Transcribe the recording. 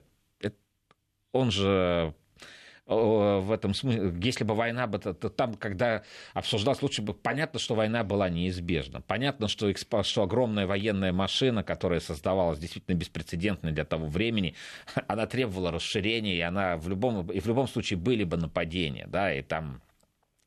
Это он же в этом смысле, если бы война была там, когда обсуждался, лучше бы понятно, что война была неизбежна, понятно, что что огромная военная машина, которая создавалась действительно беспрецедентно для того времени, она требовала расширения и она в любом и в любом случае были бы нападения, да и там